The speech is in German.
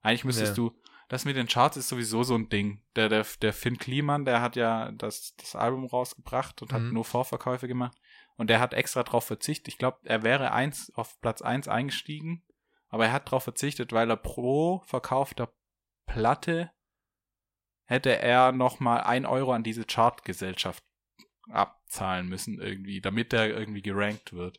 müsstest ja. du. Das mit den Charts ist sowieso so ein Ding. Der der, der Finn Kliman, der hat ja das, das Album rausgebracht und mhm. hat nur Vorverkäufe gemacht. Und der hat extra drauf verzichtet. Ich glaube, er wäre eins auf Platz eins eingestiegen. Aber er hat darauf verzichtet, weil er pro verkaufter Platte hätte er noch mal 1 Euro an diese Chartgesellschaft abzahlen müssen irgendwie, damit er irgendwie gerankt wird.